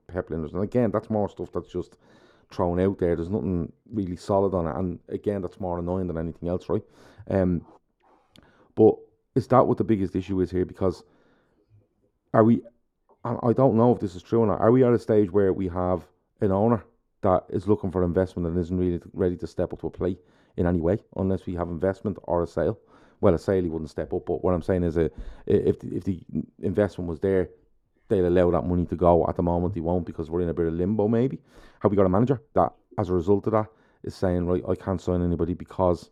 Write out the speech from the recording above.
Pep Linders. And again, that's more stuff that's just thrown out there. There's nothing really solid on it. And again, that's more annoying than anything else, right? Um, But is that what the biggest issue is here? Because are we. And I don't know if this is true or not. Are we at a stage where we have an owner that is looking for investment and isn't really ready to step up to a play in any way unless we have investment or a sale. Well, a sale, he wouldn't step up. But what I'm saying is a, if, the, if the investment was there, they'd allow that money to go. At the moment, they won't because we're in a bit of limbo maybe. Have we got a manager that, as a result of that, is saying, right, I can't sign anybody because